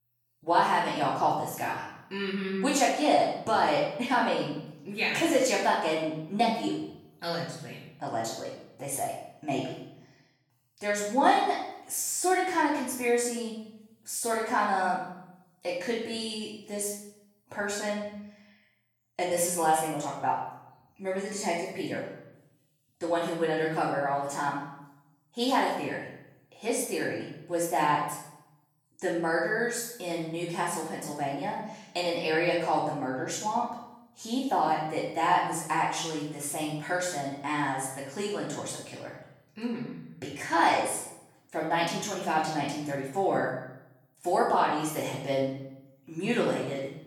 why haven't y'all caught this guy mm-hmm. which i get but i mean yeah because it's your fucking nephew allegedly allegedly they say maybe there's one sort of kind of conspiracy sort of kind of it could be this person and this is the last thing we'll talk about remember the detective peter the one who went undercover all the time. He had a theory. His theory was that the murders in Newcastle, Pennsylvania, in an area called the Murder Swamp, he thought that that was actually the same person as the Cleveland torso killer. Mm. Because from 1925 to 1934, four bodies that had been mutilated